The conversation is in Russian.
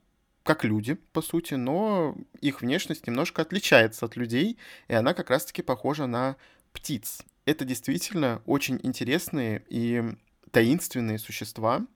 как люди, по сути, но их внешность немножко отличается от людей, и она как раз-таки похожа на птиц. Это действительно очень интересные и таинственные существа,